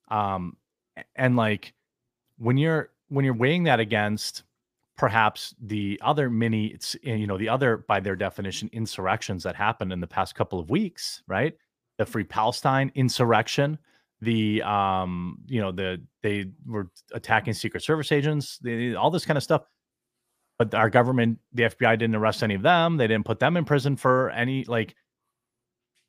um, and like when you're when you're weighing that against perhaps the other mini it's you know the other by their definition insurrections that happened in the past couple of weeks right the free palestine insurrection the um, you know the they were attacking secret service agents they, they, all this kind of stuff but our government the fbi didn't arrest any of them they didn't put them in prison for any like